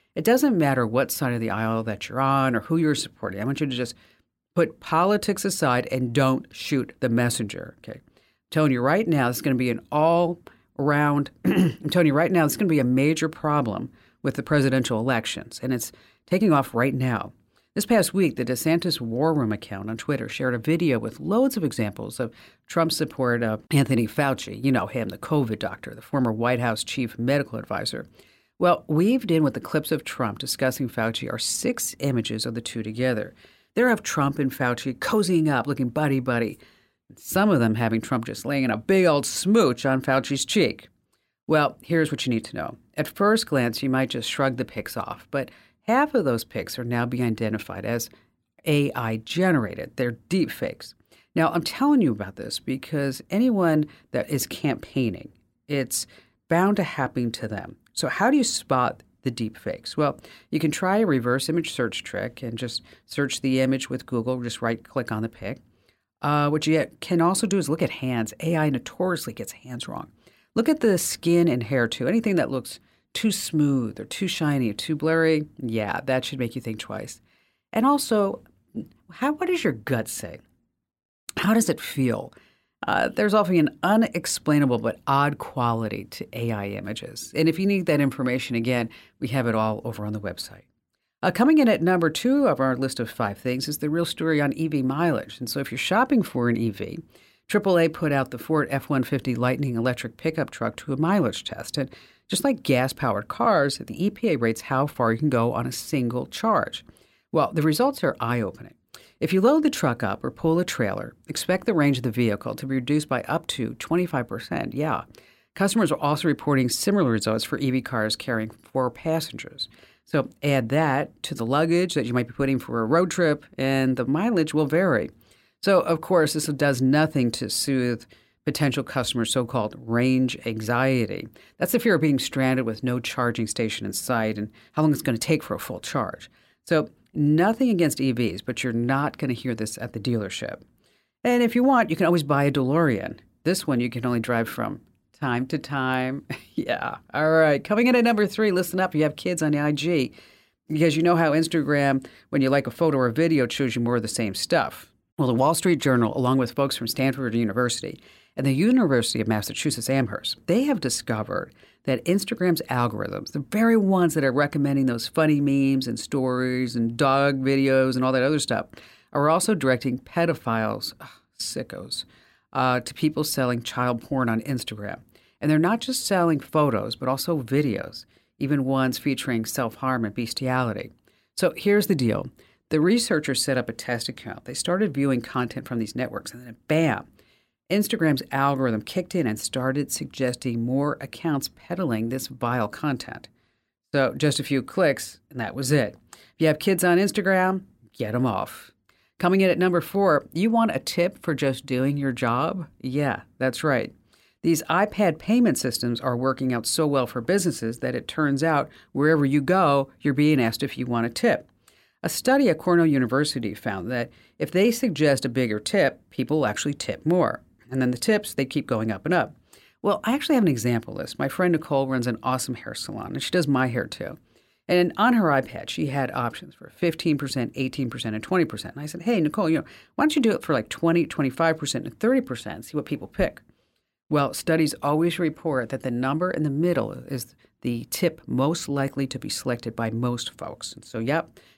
it doesn't matter what side of the aisle that you're on or who you're supporting. I want you to just put politics aside and don't shoot the messenger. Okay, Tony. Right now, this is going to be an all-round. I'm Tony. Right now, this is going to be a major problem. With the presidential elections, and it's taking off right now. This past week, the DeSantis War Room account on Twitter shared a video with loads of examples of Trump's support of Anthony Fauci. You know him, the COVID doctor, the former White House chief medical advisor. Well, weaved in with the clips of Trump discussing Fauci are six images of the two together. There are Trump and Fauci cozying up, looking buddy buddy, and some of them having Trump just laying in a big old smooch on Fauci's cheek well here's what you need to know at first glance you might just shrug the pics off but half of those pics are now being identified as ai generated they're deepfakes now i'm telling you about this because anyone that is campaigning it's bound to happen to them so how do you spot the deepfakes well you can try a reverse image search trick and just search the image with google just right click on the pic uh, what you can also do is look at hands ai notoriously gets hands wrong Look at the skin and hair too. Anything that looks too smooth or too shiny or too blurry, yeah, that should make you think twice. And also, how? What does your gut say? How does it feel? Uh, there's often an unexplainable but odd quality to AI images. And if you need that information again, we have it all over on the website. Uh, coming in at number two of our list of five things is the real story on EV mileage. And so, if you're shopping for an EV, AAA put out the Ford F 150 Lightning electric pickup truck to a mileage test. And just like gas powered cars, the EPA rates how far you can go on a single charge. Well, the results are eye opening. If you load the truck up or pull a trailer, expect the range of the vehicle to be reduced by up to 25 percent. Yeah. Customers are also reporting similar results for EV cars carrying four passengers. So add that to the luggage that you might be putting for a road trip, and the mileage will vary. So of course this does nothing to soothe potential customers' so-called range anxiety. That's the fear of being stranded with no charging station in sight and how long it's going to take for a full charge. So nothing against EVs, but you're not going to hear this at the dealership. And if you want, you can always buy a DeLorean. This one you can only drive from time to time. yeah. All right. Coming in at number three. Listen up. If you have kids on the IG because you know how Instagram, when you like a photo or a video, shows you more of the same stuff. Well, the Wall Street Journal, along with folks from Stanford University and the University of Massachusetts Amherst, they have discovered that Instagram's algorithms, the very ones that are recommending those funny memes and stories and dog videos and all that other stuff, are also directing pedophiles, ugh, sickos, uh, to people selling child porn on Instagram. And they're not just selling photos, but also videos, even ones featuring self harm and bestiality. So here's the deal. The researchers set up a test account. They started viewing content from these networks, and then bam, Instagram's algorithm kicked in and started suggesting more accounts peddling this vile content. So, just a few clicks, and that was it. If you have kids on Instagram, get them off. Coming in at number four, you want a tip for just doing your job? Yeah, that's right. These iPad payment systems are working out so well for businesses that it turns out wherever you go, you're being asked if you want a tip. A study at Cornell University found that if they suggest a bigger tip, people will actually tip more, and then the tips they keep going up and up. Well, I actually have an example of this. My friend Nicole runs an awesome hair salon, and she does my hair too. And on her iPad, she had options for 15%, 18%, and 20%. And I said, "Hey, Nicole, you know, why don't you do it for like 20, 25%, and 30%? And see what people pick." Well, studies always report that the number in the middle is the tip most likely to be selected by most folks. And so, yep,